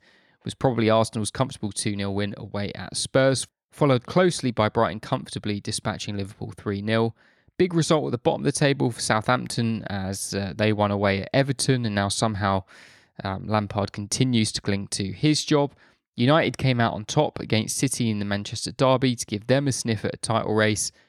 was probably Arsenal's comfortable 2 0 win away at Spurs, followed closely by Brighton comfortably dispatching Liverpool 3 0. Big result at the bottom of the table for Southampton as uh, they won away at Everton and now somehow um, Lampard continues to cling to his job. United came out on top against City in the Manchester Derby to give them a sniff at a title race